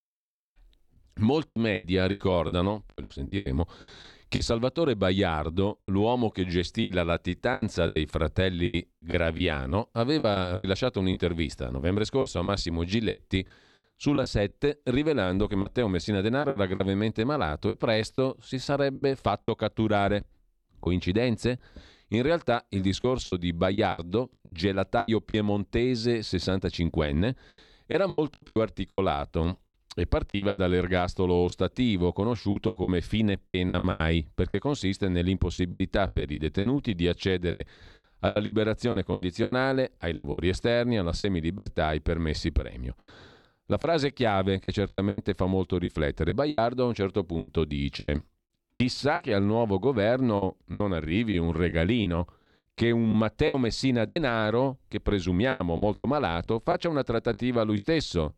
Molti media ricordano, poi lo sentiremo, che Salvatore Baiardo, l'uomo che gestì la latitanza dei fratelli Graviano, aveva rilasciato un'intervista novembre scorso a Massimo Giletti sulla Sette rivelando che Matteo Messina Denaro era gravemente malato e presto si sarebbe fatto catturare. Coincidenze? In realtà il discorso di Baiardo, gelataio piemontese 65enne, era molto più articolato. E partiva dall'ergastolo ostativo, conosciuto come fine pena mai, perché consiste nell'impossibilità per i detenuti di accedere alla liberazione condizionale, ai lavori esterni, alla semilibertà e ai permessi premio. La frase chiave, che certamente fa molto riflettere Baiardo, a un certo punto dice «Chissà che al nuovo governo non arrivi un regalino, che un Matteo Messina Denaro, che presumiamo molto malato, faccia una trattativa a lui stesso».